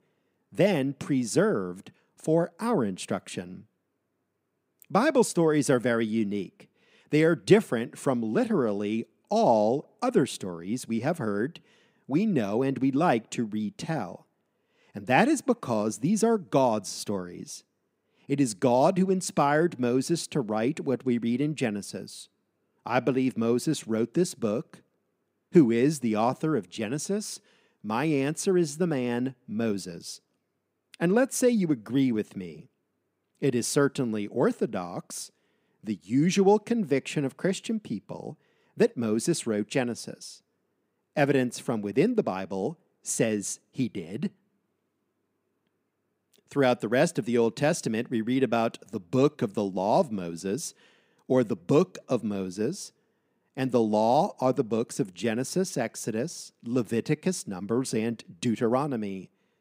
then preserved for our instruction. Bible stories are very unique. They are different from literally all other stories we have heard, we know, and we like to retell. And that is because these are God's stories. It is God who inspired Moses to write what we read in Genesis. I believe Moses wrote this book. Who is the author of Genesis? My answer is the man Moses. And let's say you agree with me. It is certainly orthodox, the usual conviction of Christian people, that Moses wrote Genesis. Evidence from within the Bible says he did. Throughout the rest of the Old Testament, we read about the book of the law of Moses, or the book of Moses. And the law are the books of Genesis, Exodus, Leviticus, Numbers, and Deuteronomy.